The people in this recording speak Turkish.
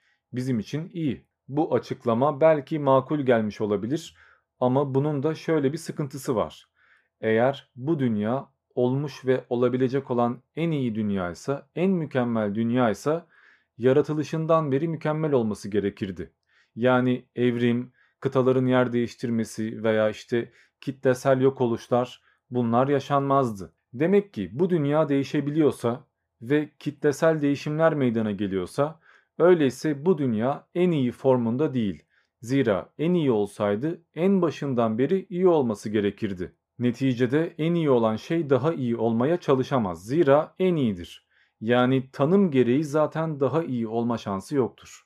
bizim için iyi. Bu açıklama belki makul gelmiş olabilir ama bunun da şöyle bir sıkıntısı var. Eğer bu dünya olmuş ve olabilecek olan en iyi dünya ise, en mükemmel dünya ise yaratılışından beri mükemmel olması gerekirdi. Yani evrim, Kıtaların yer değiştirmesi veya işte kitlesel yok oluşlar bunlar yaşanmazdı. Demek ki bu dünya değişebiliyorsa ve kitlesel değişimler meydana geliyorsa, öyleyse bu dünya en iyi formunda değil. Zira en iyi olsaydı en başından beri iyi olması gerekirdi. Neticede en iyi olan şey daha iyi olmaya çalışamaz. Zira en iyidir. Yani tanım gereği zaten daha iyi olma şansı yoktur.